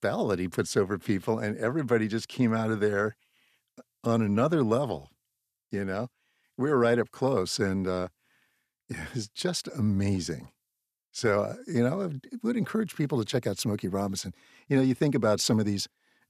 that he puts over people, and everybody just came out of there on another level. You know, we were right up close, and uh, it was just amazing. So, you know, I would encourage people to check out Smokey Robinson. You know, you think about some of these